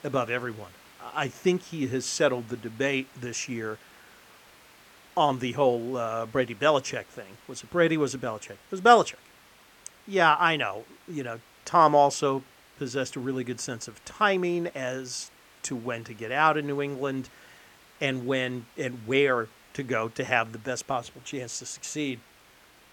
above everyone. I think he has settled the debate this year on the whole uh, Brady Belichick thing. Was it Brady? Was it Belichick? It was Belichick. Yeah, I know. You know, Tom also possessed a really good sense of timing as. To when to get out in New England, and when and where to go to have the best possible chance to succeed,